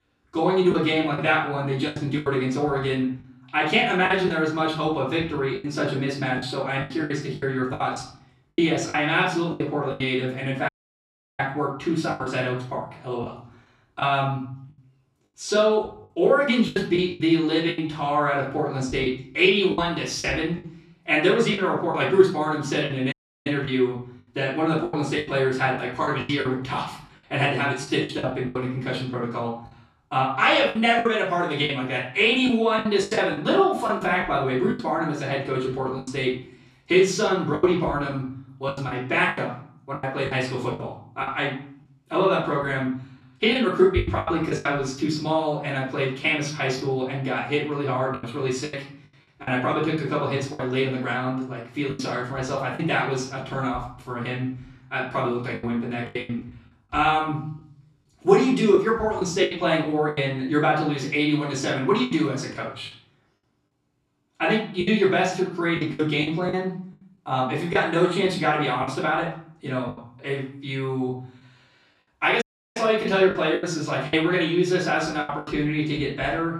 going into a game like that one they just endured against Oregon i can't imagine there is much hope of victory in such a mismatch so i am curious to hear your thoughts ps i am absolutely a portland native and in fact worked two summers at oaks park lol um, so oregon just beat the living tar out of portland state 81 to 7 and there was even a report like bruce barnum said in an interview that one of the portland state players had like part of his ear ripped off and had to have it stitched up and go into concussion protocol uh, I have never been a part of a game like that, eighty-one to seven. Little fun fact, by the way, Bruce Barnum is a head coach at Portland State. His son, Brody Barnum, was my backup when I played high school football. I, I, I love that program. He didn't recruit me probably because I was too small, and I played Camus High School and got hit really hard, and I was really sick, and I probably took a couple hits where I laid on the ground, like feeling sorry for myself. I think that was a turnoff for him. I probably looked like a wimp in that game. um what do you do if you're portland state playing oregon you're about to lose 81 to 7 what do you do as a coach i think you do your best to create a good game plan um, if you've got no chance you got to be honest about it you know if you i guess all you can tell your players is like hey we're going to use this as an opportunity to get better